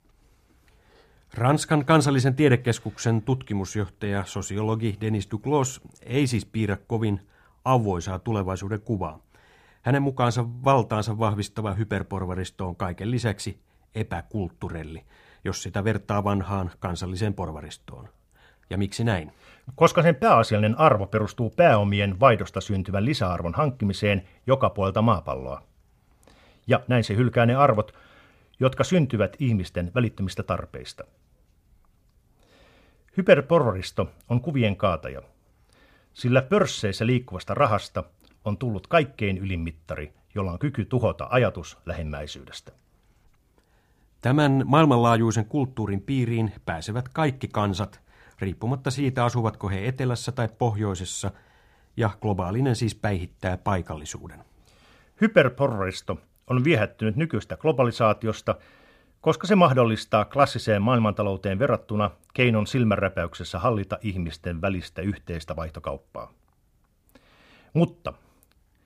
Ranskan kansallisen tiedekeskuksen tutkimusjohtaja sosiologi Denis Duclos ei siis piirrä kovin avoisaa tulevaisuuden kuvaa. Hänen mukaansa valtaansa vahvistava hyperporvaristo on kaiken lisäksi epäkulttuurelli, jos sitä vertaa vanhaan kansalliseen porvaristoon. Ja miksi näin? Koska sen pääasiallinen arvo perustuu pääomien vaihdosta syntyvän lisäarvon hankkimiseen joka puolta maapalloa. Ja näin se hylkää ne arvot, jotka syntyvät ihmisten välittömistä tarpeista. Hyperporvaristo on kuvien kaataja, sillä pörsseissä liikkuvasta rahasta on tullut kaikkein ylimittari, jolla on kyky tuhota ajatus lähemmäisyydestä. Tämän maailmanlaajuisen kulttuurin piiriin pääsevät kaikki kansat, riippumatta siitä asuvatko he etelässä tai pohjoisessa, ja globaalinen siis päihittää paikallisuuden. Hyperporristo on viehättynyt nykyistä globalisaatiosta, koska se mahdollistaa klassiseen maailmantalouteen verrattuna keinon silmäräpäyksessä hallita ihmisten välistä yhteistä vaihtokauppaa. Mutta